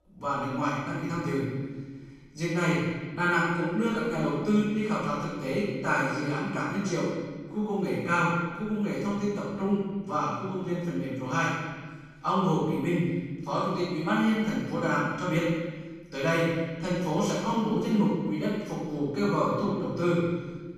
và nước ngoài đăng ký tham dự. Dịp này, Đà Nẵng cũng đưa các nhà đầu tư đi khảo sát thực tế tại dự án Cảng Liên Triệu, khu công nghệ cao, khu công nghệ thông tin tập trung và khu công viên phần mềm số 2. Ông Hồ Kỳ Minh, Phó Chủ tịch Ủy ban nhân dân thành phố Đà Nẵng cho biết, tới đây, thành phố sẽ công bố danh mục quỹ đất phục vụ kêu gọi thu đầu tư,